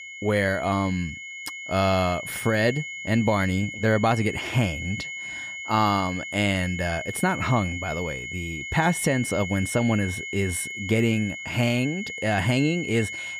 where um uh Fred and Barney they're about to get hanged. Um, and, uh, it's not hung, by the way. The past tense of when someone is, is getting hanged, uh, hanging is